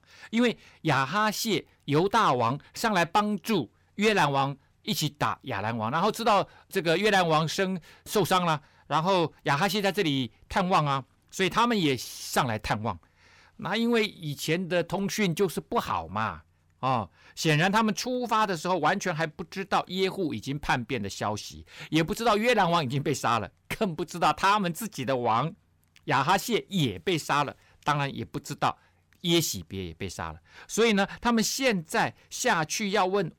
，因为亚哈谢由大王上来帮助越南王一起打亚兰王，然后知道这个越南王身受伤了，然后亚哈谢在这里探望啊，所以他们也上来探望。那因为以前的通讯就是不好嘛。啊、哦，显然他们出发的时候完全还不知道耶户已经叛变的消息，也不知道约兰王已经被杀了，更不知道他们自己的王亚哈谢也被杀了，当然也不知道耶喜别也被杀了。所以呢，他们现在下去要问